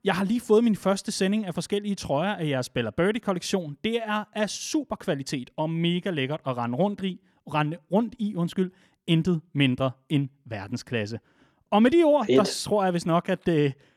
Jeg har lige fået min første sending af forskellige trøjer af jeres Bella Birdie-kollektion. Det er af super kvalitet og mega lækkert at rende rundt i rende rundt i, undskyld intet mindre end verdensklasse. Og med de ord, It. der tror jeg vist nok, at